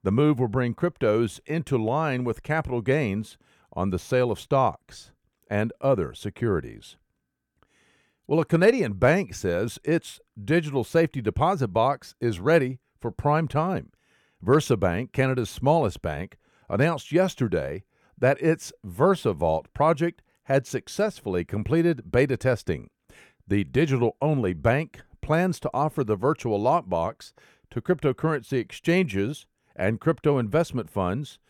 The move will bring cryptos into line with capital gains on the sale of stocks. And other securities. Well, a Canadian bank says its digital safety deposit box is ready for prime time. VersaBank, Canada's smallest bank, announced yesterday that its VersaVault project had successfully completed beta testing. The digital only bank plans to offer the virtual lockbox to cryptocurrency exchanges and crypto investment funds